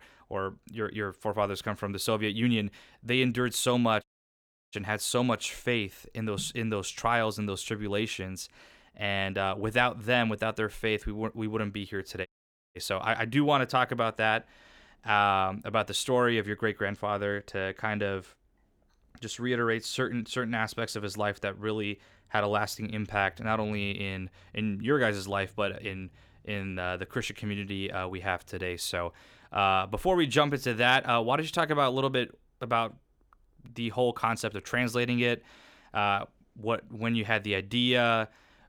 or your your forefathers come from the Soviet Union, they endured so much and had so much faith in those in those trials and those tribulations. And uh, without them, without their faith, we, w- we wouldn't be here today. So, I, I do want to talk about that, um, about the story of your great grandfather to kind of just reiterate certain, certain aspects of his life that really had a lasting impact, not only in, in your guys' life, but in, in uh, the Christian community uh, we have today. So, uh, before we jump into that, uh, why don't you talk about a little bit about the whole concept of translating it, uh, what, when you had the idea?